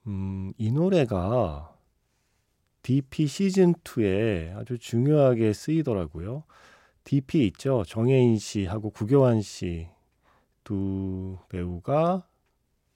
이 노래가 dp 시즌2에 아주 중요하게 쓰이더라고요. dp 있죠. 정해인 씨하고 구교환 씨두 배우가